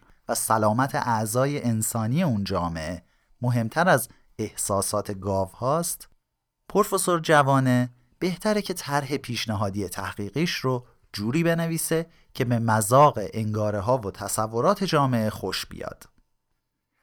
و سلامت اعضای انسانی اون جامعه مهمتر از احساسات گاو هاست پروفسور جوانه بهتره که طرح پیشنهادی تحقیقیش رو جوری بنویسه که به مزاق انگاره ها و تصورات جامعه خوش بیاد